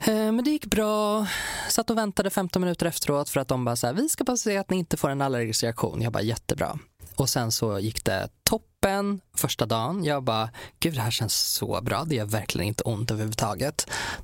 men det gick bra, satt och väntade 15 minuter efteråt för att de bara så här, vi ska bara se att ni inte får en allergisk reaktion, jag bara jättebra. Och sen så gick det toppen första dagen, jag bara, gud det här känns så bra, det gör verkligen inte ont överhuvudtaget.